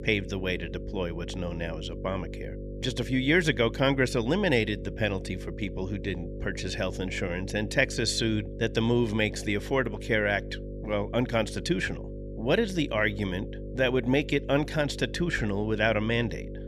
paved the way to deploy what's known now as Obamacare. Just a few years ago, Congress eliminated the penalty for people who didn't purchase health insurance, and Texas sued that the move makes the Affordable Care Act, well, unconstitutional. What is the argument that would make it unconstitutional without a mandate?